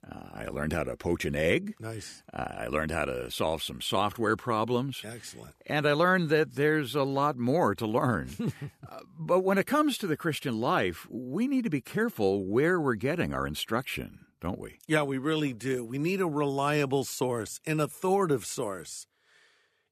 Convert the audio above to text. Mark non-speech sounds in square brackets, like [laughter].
I learned how to poach an egg. Nice. Uh, I learned how to solve some software problems. Excellent. And I learned that there's a lot more to learn. [laughs] uh, but when it comes to the Christian life, we need to be careful where we're getting our instruction, don't we? Yeah, we really do. We need a reliable source, an authoritative source.